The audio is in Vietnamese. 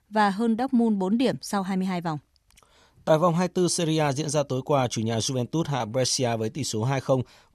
và hơn Moon 4 điểm sau 22 vòng. Tại vòng 24 Serie A diễn ra tối qua, chủ nhà Juventus hạ Brescia với tỷ số